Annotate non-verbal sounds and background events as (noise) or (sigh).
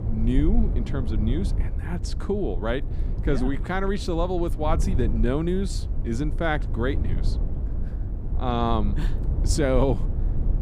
new in terms of news and that's cool right because yeah. we've kind of reached a level with Watsy that no news is in fact great news um (laughs) so